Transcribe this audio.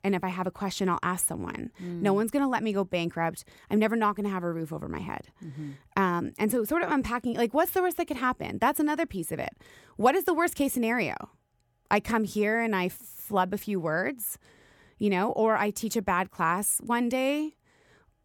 And if I have a question, I'll ask someone. Mm. No one's going to let me go bankrupt. I'm never not going to have a roof over my head. Mm -hmm. Um, And so, sort of unpacking, like, what's the worst that could happen? That's another piece of it. What is the worst case scenario? I come here and I flub a few words, you know, or I teach a bad class one day